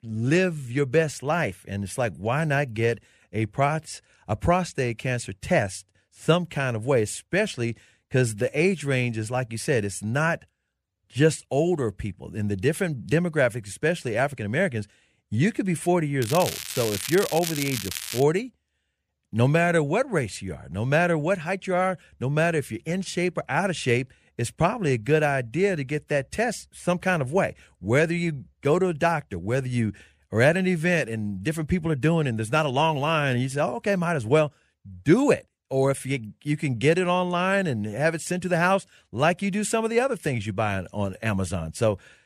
live your best life. And it's like, Why not get a, prot- a prostate cancer test some kind of way, especially because the age range is like you said, it's not just older people in the different demographics, especially African Americans you could be 40 years old. So if you're over the age of 40, no matter what race you are, no matter what height you are, no matter if you're in shape or out of shape, it's probably a good idea to get that test some kind of way. Whether you go to a doctor, whether you are at an event and different people are doing it, and there's not a long line and you say, oh, "Okay, might as well do it." Or if you you can get it online and have it sent to the house like you do some of the other things you buy on, on Amazon. So